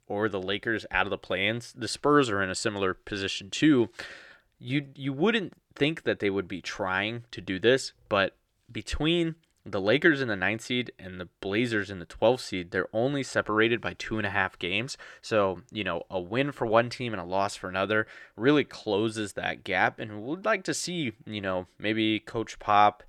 or the Lakers out of the plans. The Spurs are in a similar position too. You you wouldn't think that they would be trying to do this, but between the Lakers in the ninth seed and the Blazers in the twelfth seed, they're only separated by two and a half games. So you know, a win for one team and a loss for another really closes that gap, and we'd like to see you know maybe Coach Pop.